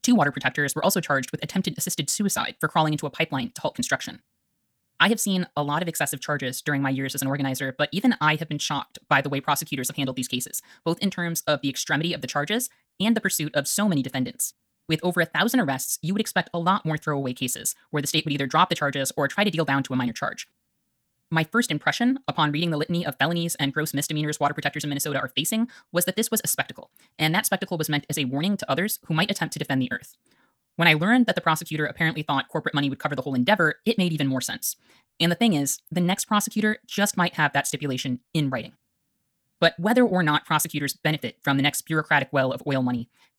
Two water protectors were also charged with attempted assisted suicide for crawling into a pipeline to halt construction. I have seen a lot of excessive charges during my years as an organizer, but even I have been shocked by the way prosecutors have handled these cases, both in terms of the extremity of the charges and the pursuit of so many defendants. With over a thousand arrests, you would expect a lot more throwaway cases where the state would either drop the charges or try to deal down to a minor charge. My first impression upon reading the litany of felonies and gross misdemeanors water protectors in Minnesota are facing was that this was a spectacle. And that spectacle was meant as a warning to others who might attempt to defend the earth. When I learned that the prosecutor apparently thought corporate money would cover the whole endeavor, it made even more sense. And the thing is, the next prosecutor just might have that stipulation in writing. But whether or not prosecutors benefit from the next bureaucratic well of oil money,